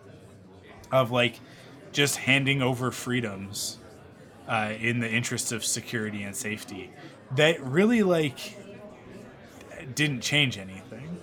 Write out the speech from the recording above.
of like just handing over freedoms uh, in the interest of security and safety that really like didn't change anything